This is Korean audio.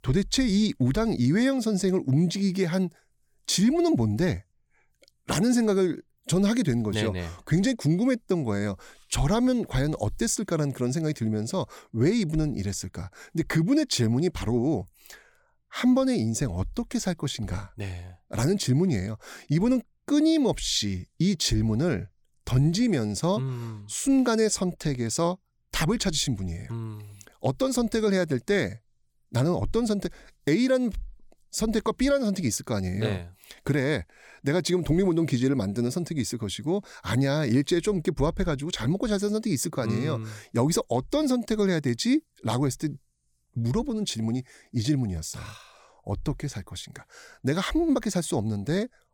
도대체 이 우당 이회영 선생을 움직이게 한 질문은 뭔데 라는 생각을 저는 하게 된 거죠 네네. 굉장히 궁금했던 거예요 저라면 과연 어땠을까라는 그런 생각이 들면서 왜 이분은 이랬을까 근데 그분의 질문이 바로 한 번의 인생 어떻게 살 것인가 네. 라는 질문이에요 이분은 끊임없이 이 질문을 던지면서 음. 순간의 선택에서 답을 찾으신 분이에요 음. 어떤 선택을 해야 될때 나는 어떤 선택 A라는 선택과 B라는 선택이 있을 거 아니에요. 네. 그래 내가 지금 독립운동 기지를 만드는 선택이 있을 것이고 아니야 일제에 좀이 부합해 가지고 잘 먹고 잘 사는 선택이 있을 거 아니에요. 음. 여기서 어떤 선택을 해야 되지?라고 했을 때 물어보는 질문이 이 질문이었어. 아, 어떻게 살 것인가. 내가 한 번밖에 살수 없는데